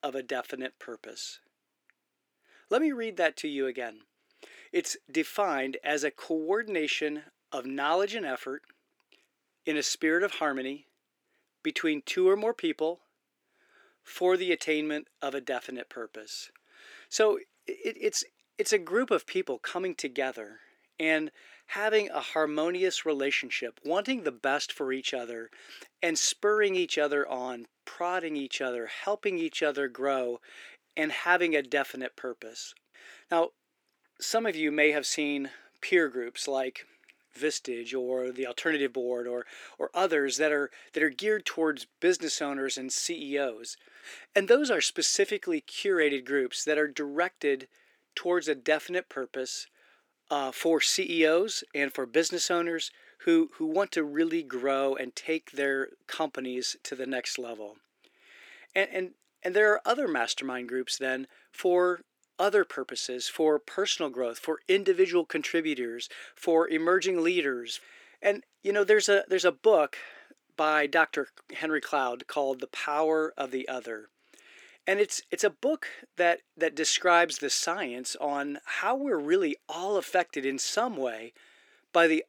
of a definite purpose. Let me read that to you again. It's defined as a coordination of knowledge and effort in a spirit of harmony between two or more people. For the attainment of a definite purpose. So it, it's it's a group of people coming together and having a harmonious relationship, wanting the best for each other, and spurring each other on, prodding each other, helping each other grow, and having a definite purpose. Now, some of you may have seen peer groups like, Vistage, or the Alternative Board, or or others that are that are geared towards business owners and CEOs, and those are specifically curated groups that are directed towards a definite purpose uh, for CEOs and for business owners who, who want to really grow and take their companies to the next level, and and, and there are other mastermind groups then for. Other purposes for personal growth, for individual contributors, for emerging leaders. And you know, there's a there's a book by Dr. Henry Cloud called The Power of the Other. And it's it's a book that, that describes the science on how we're really all affected in some way by the